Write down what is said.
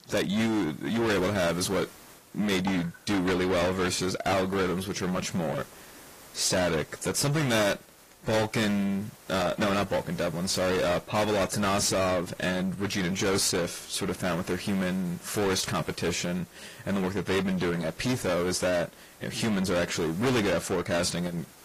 that you you were able to have is what made you do really well versus algorithms which are much more static that's something that Balkan uh, no, not Balkan Devlin, sorry. Uh Pavel Atanasov and Regina Joseph sort of found with their human forest competition and the work that they've been doing at Pitho is that you know, humans are actually really good at forecasting and